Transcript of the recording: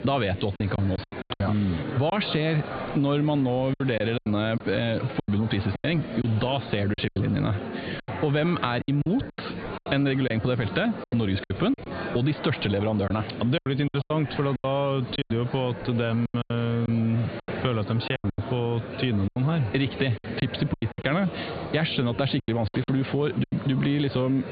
da vet du at den ikke har noe å si. Ja. Mm. Hva skjer når man nå vurderer denne eh, forbudet mot prisinnstillegging? Jo, da ser du skillelinjene. Og hvem er imot en regulering på det feltet? Norgesgruppen og de største leverandørene. Ja, Det er jo litt interessant, for da tyder jo på at dem eh... Føler at de tjener på å tyne noen her? Riktig! Tips til politikerne! Jeg skjønner at det er skikkelig vanskelig, for du får, du, du blir liksom,